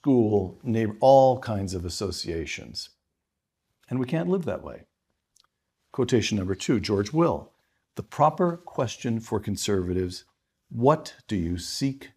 neighbor all kinds of associations and we can't live that way quotation number two george will the proper question for conservatives what do you seek